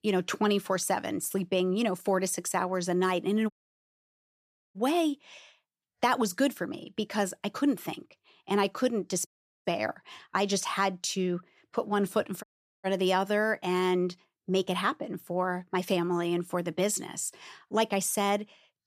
you know, 24-7, sleeping, you know, four to six hours a night. And in a way, that was good for me because I couldn't think and I couldn't despair. I just had to. Put one foot in front of the other and make it happen for my family and for the business. Like I said,